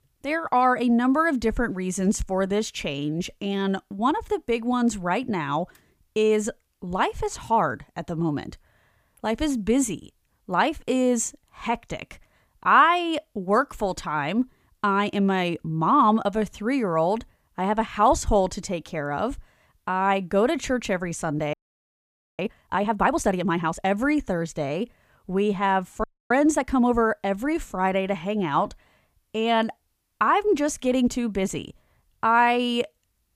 There are a number of different reasons for this change and one of the big ones right now is life is hard at the moment. Life is busy. Life is hectic. I work full time. I am a mom of a three year old. I have a household to take care of. I go to church every Sunday. I have Bible study at my house every Thursday. We have friends that come over every Friday to hang out. And I'm just getting too busy. I